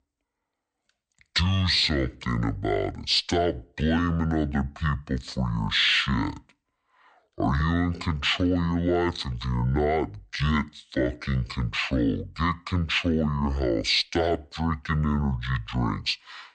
Do something about it. Stop blaming other people for your shit. Are you in control of your life? If you're not, get fucking control. Get control of your health. Stop drinking energy drinks.